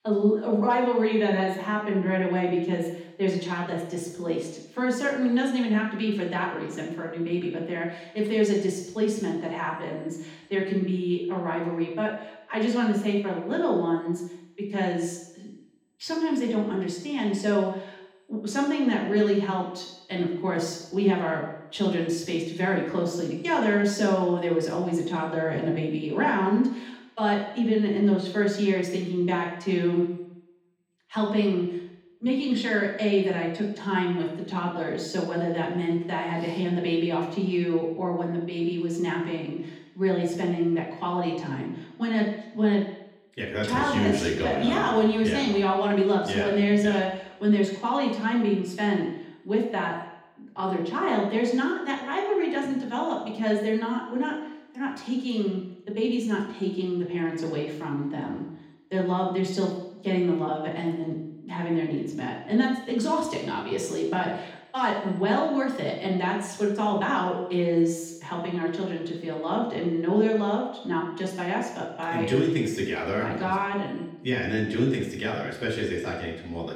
a, a rivalry that has happened right away because there's a child that's displaced for a certain it doesn't even have to be for that reason for a new baby, but there if there's a displacement that happens, there can be a rivalry. But I just wanted to say for little ones, because sometimes they don't understand, so something that really helped, and of course, we have our children spaced very closely together, so there was always a toddler and a baby around but even in those first years thinking back to helping making sure a that i took time with the toddlers so whether that meant that i had to hand the baby off to you or when the baby was napping really spending that quality time when a when a yeah cause that's what's has, usually going uh, yeah, on yeah when you were yeah. saying we all want to be loved so yeah. when there's yeah. a when there's quality time being spent with that other child there's not that rivalry doesn't develop because they're not we're not they're not taking the baby's not taking the parents away from them they're love they're still getting the love and then having their needs met and that's exhausting obviously but but well worth it and that's what it's all about is helping our children to feel loved and know they're loved not just by us but by and doing things together by god and yeah and then doing things together especially as they start getting to more